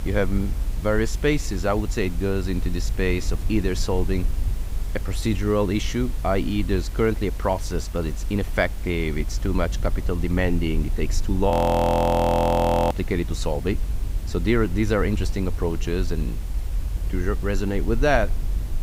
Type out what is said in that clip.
you have various spaces. I would say it goes into the space of either solving procedural issue, i.e. there's currently a process, but it's ineffective, it's too much capital demanding, it takes too long, complicated to solve it. So there, these are interesting approaches and to resonate with that,